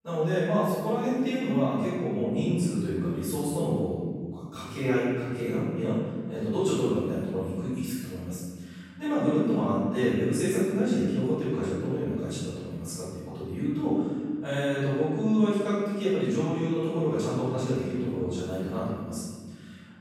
なのでまあそこら辺っていうのは結構もう人数というかリソースとのこう掛け合い、掛けいや、えー、とどっちを取るかみたいなところに行,く行き着くと思います。でまあぐるっと回ってウェブ制作会社で生き残っている会社はどのような会社だと思いますかっていうことで言うとえっ、ー、と、僕は比較的やっぱり上流のところがちゃんと話ができるところじゃないかなと思います